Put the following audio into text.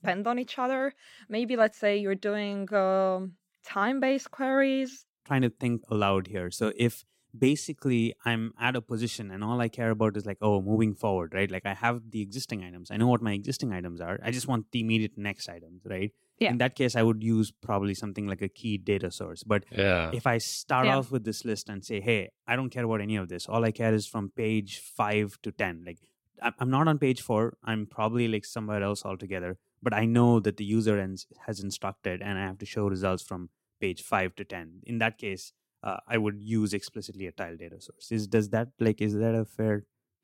on each other maybe let's say you're doing uh, time based queries trying to think aloud here so if basically i'm at a position and all i care about is like oh moving forward right like i have the existing items i know what my existing items are i just want the immediate next items right yeah. in that case i would use probably something like a key data source but yeah. if i start yeah. off with this list and say hey i don't care about any of this all i care is from page 5 to 10 like i'm not on page 4 i'm probably like somewhere else altogether but i know that the user has instructed and i have to show results from page 5 to 10 in that case uh, I would use explicitly a tile data source. Is, does that like, is that a fair